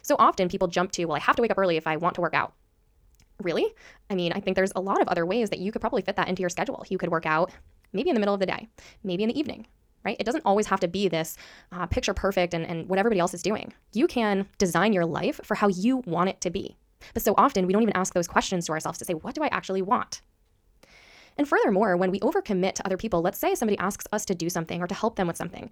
So often people jump to, well, I have to wake up early if I want to work out. Really? I mean, I think there's a lot of other ways that you could probably fit that into your schedule. You could work out maybe in the middle of the day, maybe in the evening, right? It doesn't always have to be this uh, picture perfect and, and what everybody else is doing. You can design your life for how you want it to be. But so often we don't even ask those questions to ourselves to say, what do I actually want? And furthermore, when we overcommit to other people, let's say somebody asks us to do something or to help them with something